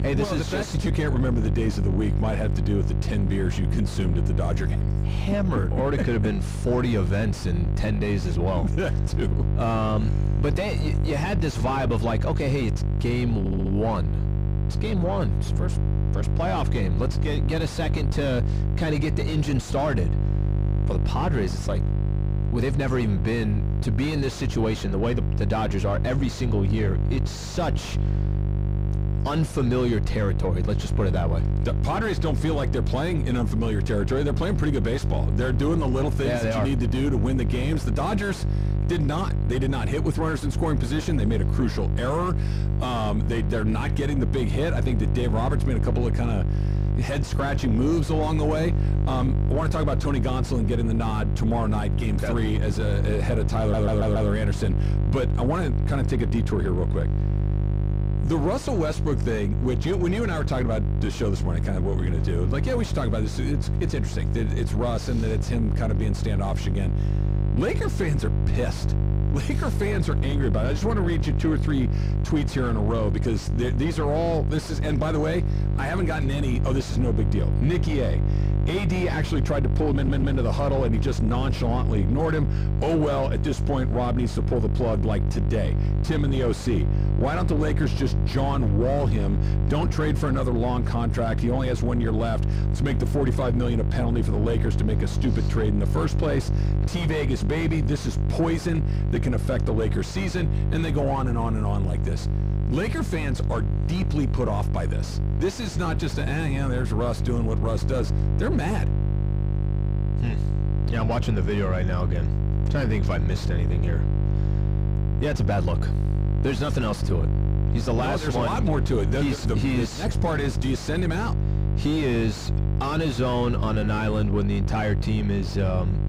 hey. This well, is the just, fact that you can't remember the days of the week might have to do with the ten beers you consumed at the Dodger game. Hammered, or it could have been forty events in ten days as well. Yeah, too. Um, but they, y- you had this vibe of like, okay, hey, it's game one. It's game one. It's first first playoff game. Let's get get a second to kind of get the engine started for the Padres. It's like well, they've never even been to be in this situation the way the, the Dodgers are every single year. It's such. Unfamiliar territory. Let's just put it that way. The Padres don't feel like they're playing in unfamiliar territory. They're playing pretty good baseball. They're doing the little things yeah, that are. you need to do to win the games. The Dodgers did not. They did not hit with runners in scoring position. They made a crucial error. Um, they, they're not getting the big hit. I think that Dave Roberts made a couple of kind of head scratching moves along the way. Um, I want to talk about Tony Gonzalez and getting the nod tomorrow night, game okay. three, as a head of Tyler Anderson. But I want to kind of take a detour here, real quick. The Russell Westbrook thing, which you, when you and I were talking about the show this morning, kind of what we're going to do, I was like yeah, we should talk about this. It's it's interesting. That it's Russ, and that it's him kind of being standoffish again. Laker fans are pissed. Laker fans are angry about. It. I just want to read you two or three tweets here in a row because these are all. This is. And by the way, I haven't gotten any. Oh, this is no big deal. Nikki A. Ad actually tried to pull him into the huddle, and he just nonchalantly ignored him. Oh well, at this point, Rob needs to pull the plug. Like today, Tim and the OC. Why don't the Lakers just John Wall him? Don't trade for another long contract. He only has one year left. Let's make the 45 million a penalty for the Lakers to make a stupid trade in the first place. T Vegas baby, this is poison that can affect the Lakers' season. And they go on and on and on like this. Laker fans are deeply put off by this. This is not just a, ah yeah. There's Russ doing what Russ does. They're mad. Hmm. Yeah, I'm watching the video right now again, I'm trying to think if I missed anything here. Yeah, it's a bad look. There's nothing else to it. He's the last. No, there's one. a lot more to it. The, he's, the, the, he's, the next part is: Do you send him out? He is on his own on an island when the entire team is. um